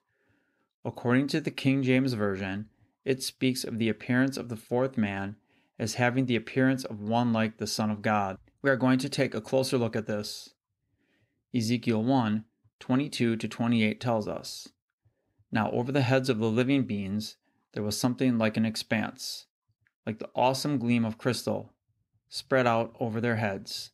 according to the king james version it speaks of the appearance of the fourth man as having the appearance of one like the son of god. we are going to take a closer look at this ezekiel one twenty two to twenty eight tells us now over the heads of the living beings there was something like an expanse like the awesome gleam of crystal spread out over their heads